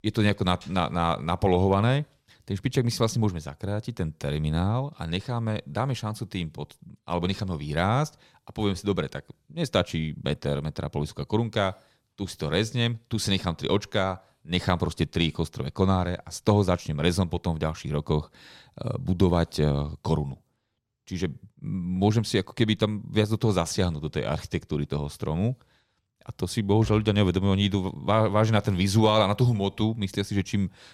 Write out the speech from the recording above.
je to nejako na, na, na, napolohované, ten špičak my si vlastne môžeme zakrátiť ten terminál a necháme, dáme šancu tým, pod, alebo necháme ho vyrásť a poviem si, dobre, tak nestačí meter, metra a korunka, tu si to reznem, tu si nechám tri očka, nechám proste tri kostrové konáre a z toho začnem rezom potom v ďalších rokoch budovať korunu. Čiže môžem si ako keby tam viac do toho zasiahnuť, do tej architektúry toho stromu. A to si bohužiaľ ľudia neuvedomujú, oni idú vá- vá- vážne na ten vizuál a na tú hmotu, myslia si, že čím